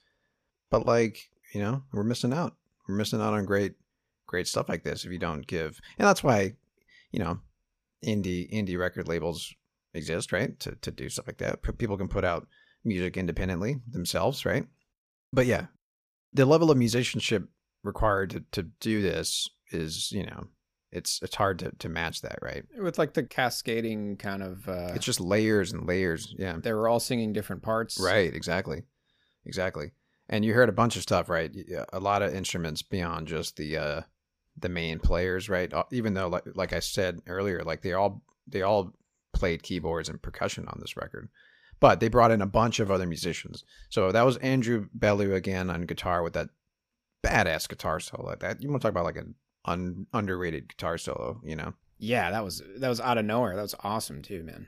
but like you know we're missing out we're missing out on great great stuff like this if you don't give and that's why you know indie indie record labels exist right to to do stuff like that people can put out music independently themselves right but yeah the level of musicianship required to, to do this is you know it's it's hard to, to match that right with like the cascading kind of uh it's just layers and layers yeah they were all singing different parts right exactly exactly and you heard a bunch of stuff right a lot of instruments beyond just the uh the main players right even though like, like i said earlier like they all they all played keyboards and percussion on this record but they brought in a bunch of other musicians, so that was Andrew Bellew again on guitar with that badass guitar solo. That you want to talk about like an un, underrated guitar solo, you know? Yeah, that was that was out of nowhere. That was awesome too, man.